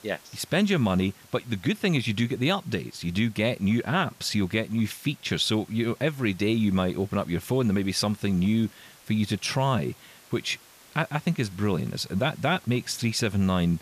Yes. You spend your money, but the good thing is you do get the updates. You do get new apps. You'll get new features. So, you know, every day you might open up your phone, there may be something new for you to try, which I, I think is brilliant. That, that makes 379,